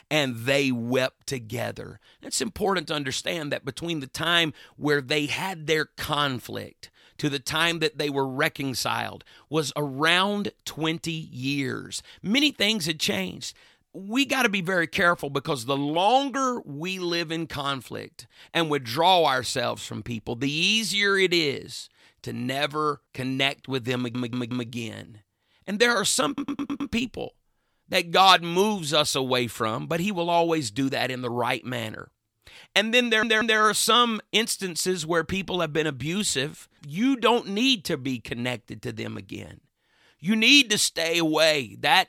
and they wept together it's important to understand that between the time where they had their conflict to the time that they were reconciled was around 20 years many things had changed we got to be very careful because the longer we live in conflict and withdraw ourselves from people the easier it is to never connect with them again. And there are some people that God moves us away from, but He will always do that in the right manner. And then there are some instances where people have been abusive. You don't need to be connected to them again. You need to stay away. That